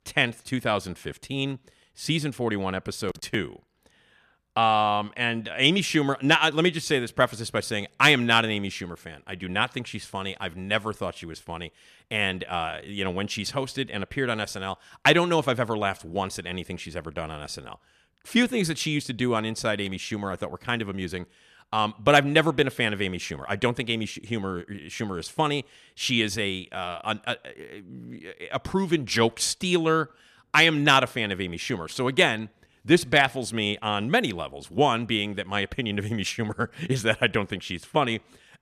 10th 2015 season 41 episode 2 um, and Amy Schumer, not, let me just say this, preface this by saying, I am not an Amy Schumer fan. I do not think she's funny. I've never thought she was funny. And, uh, you know, when she's hosted and appeared on SNL, I don't know if I've ever laughed once at anything she's ever done on SNL. Few things that she used to do on Inside Amy Schumer I thought were kind of amusing, um, but I've never been a fan of Amy Schumer. I don't think Amy Schumer, Schumer is funny. She is a, uh, a, a proven joke stealer. I am not a fan of Amy Schumer. So, again, this baffles me on many levels. One being that my opinion of Amy Schumer is that I don't think she's funny,